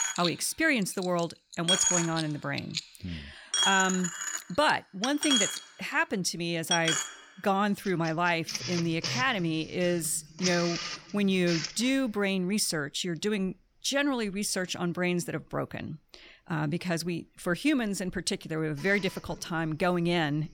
how we experience the world, and what's going on in the brain. Mm. Um, but one thing that's happened to me as I've gone through my life in the academy is you know when you do brain research you're doing generally research on brains that have broken uh, because we for humans in particular we have a very difficult time going in